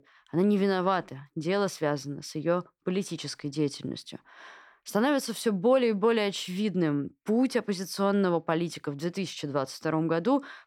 – она не виновата дело связано с ее политической деятельностью становится все более и более очевидным путь оппозиционного политика в 2022 году